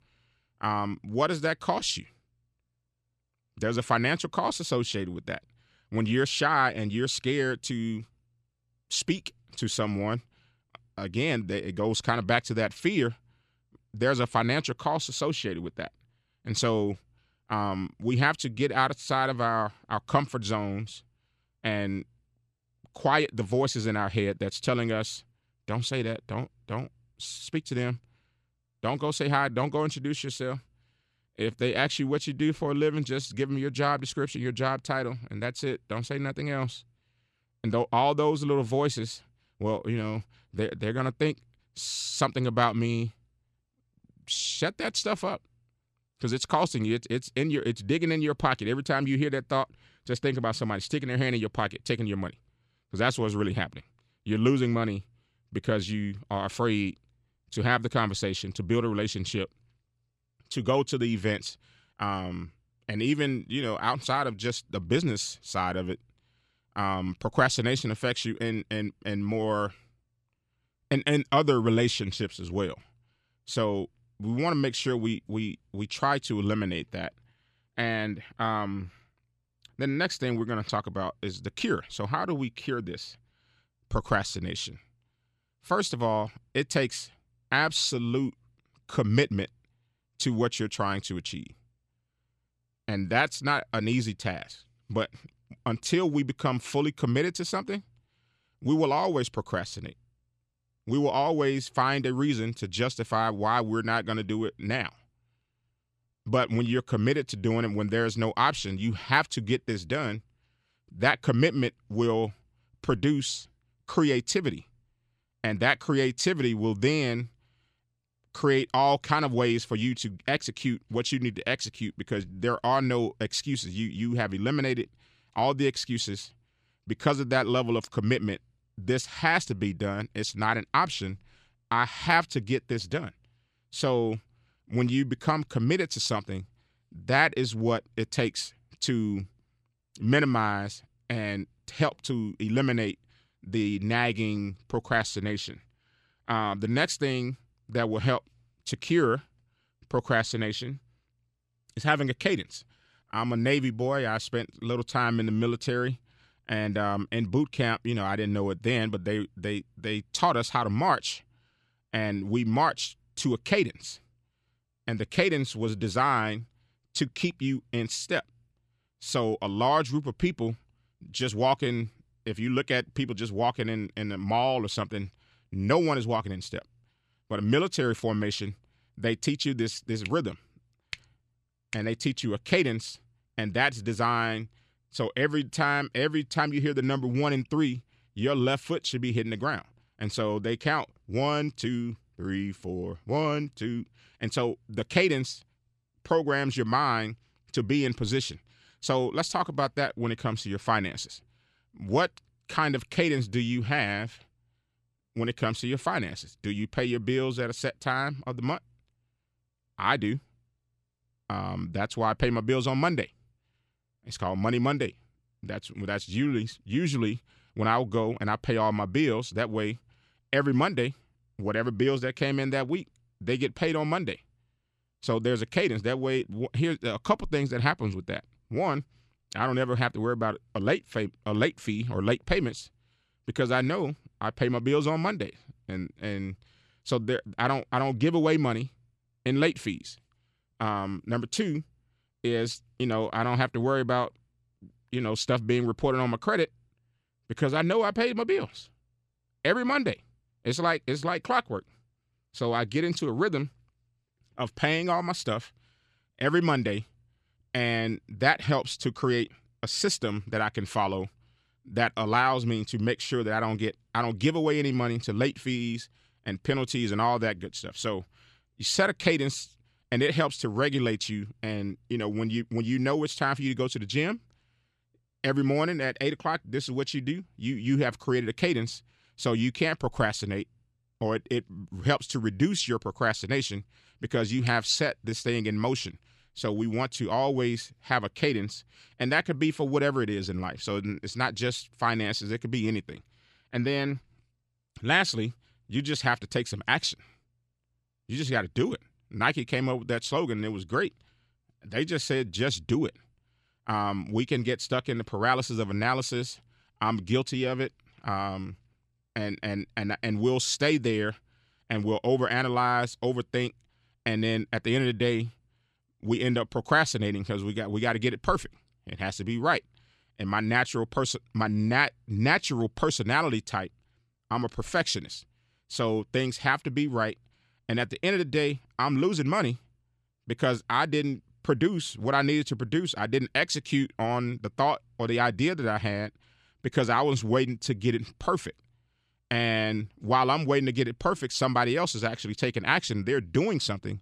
Um, what does that cost you? There's a financial cost associated with that. When you're shy and you're scared to speak to someone, again, it goes kind of back to that fear. There's a financial cost associated with that. And so um, we have to get outside of our, our comfort zones and quiet the voices in our head. That's telling us, don't say that. Don't, don't, Speak to them. Don't go say hi. Don't go introduce yourself. If they ask you what you do for a living, just give them your job description, your job title, and that's it. Don't say nothing else. And though all those little voices, well, you know, they're they're gonna think something about me. Shut that stuff up, because it's costing you. It's, it's in your. It's digging in your pocket every time you hear that thought. Just think about somebody sticking their hand in your pocket, taking your money, because that's what's really happening. You're losing money because you are afraid. To have the conversation, to build a relationship, to go to the events, um, and even you know outside of just the business side of it, um, procrastination affects you in in, in more and in, in other relationships as well. So we want to make sure we we we try to eliminate that. And um, the next thing we're going to talk about is the cure. So how do we cure this procrastination? First of all, it takes Absolute commitment to what you're trying to achieve. And that's not an easy task. But until we become fully committed to something, we will always procrastinate. We will always find a reason to justify why we're not going to do it now. But when you're committed to doing it, when there is no option, you have to get this done. That commitment will produce creativity. And that creativity will then create all kind of ways for you to execute what you need to execute because there are no excuses you you have eliminated all the excuses because of that level of commitment this has to be done it's not an option i have to get this done so when you become committed to something that is what it takes to minimize and help to eliminate the nagging procrastination um, the next thing that will help to cure procrastination is having a cadence. I'm a Navy boy. I spent a little time in the military, and um, in boot camp, you know, I didn't know it then, but they they they taught us how to march, and we marched to a cadence, and the cadence was designed to keep you in step. So a large group of people just walking, if you look at people just walking in in the mall or something, no one is walking in step. But a military formation, they teach you this this rhythm. And they teach you a cadence, and that's designed. So every time, every time you hear the number one and three, your left foot should be hitting the ground. And so they count one, two, three, four, one, two. And so the cadence programs your mind to be in position. So let's talk about that when it comes to your finances. What kind of cadence do you have? when it comes to your finances do you pay your bills at a set time of the month i do um, that's why i pay my bills on monday it's called money monday that's that's usually, usually when i'll go and i pay all my bills that way every monday whatever bills that came in that week they get paid on monday so there's a cadence that way here's a couple things that happens with that one i don't ever have to worry about a late fa- a late fee or late payments because i know I pay my bills on Monday, and and so there, I don't I don't give away money in late fees. Um, number two is you know I don't have to worry about you know stuff being reported on my credit because I know I paid my bills every Monday. It's like it's like clockwork, so I get into a rhythm of paying all my stuff every Monday, and that helps to create a system that I can follow that allows me to make sure that i don't get i don't give away any money to late fees and penalties and all that good stuff so you set a cadence and it helps to regulate you and you know when you when you know it's time for you to go to the gym every morning at eight o'clock this is what you do you you have created a cadence so you can't procrastinate or it, it helps to reduce your procrastination because you have set this thing in motion so we want to always have a cadence, and that could be for whatever it is in life. So it's not just finances; it could be anything. And then, lastly, you just have to take some action. You just got to do it. Nike came up with that slogan; and it was great. They just said, "Just do it." Um, we can get stuck in the paralysis of analysis. I'm guilty of it, um, and and and and we'll stay there, and we'll overanalyze, overthink, and then at the end of the day we end up procrastinating cuz we got we got to get it perfect. It has to be right. And my natural person my nat natural personality type, I'm a perfectionist. So things have to be right, and at the end of the day, I'm losing money because I didn't produce what I needed to produce. I didn't execute on the thought or the idea that I had because I was waiting to get it perfect. And while I'm waiting to get it perfect, somebody else is actually taking action. They're doing something.